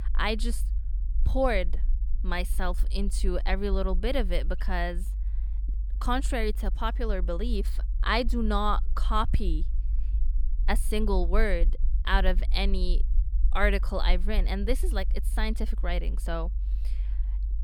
I just poured myself into every little bit of it because, contrary to popular belief, I do not copy a single word out of any article I've written. And this is like, it's scientific writing. So.